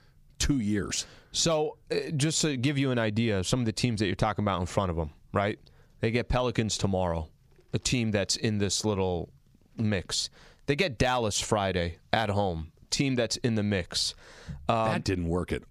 two years. So, just to give you an idea, of some of the teams that you're talking about in front of them, right? They get Pelicans tomorrow, a team that's in this little. Mix. They get Dallas Friday at home. Team that's in the mix. Uh um, that didn't work at